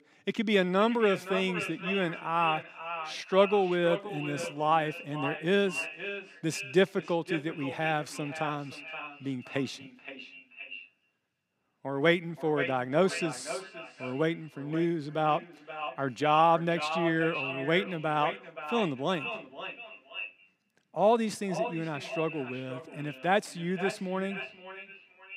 it could be a number of things that you and I struggle with in this life. And there is this difficulty that we have sometimes being patient or waiting for a diagnosis or waiting for news about our job next year or we're waiting about filling the blank. All these things that you and I struggle with, and if that's you this morning.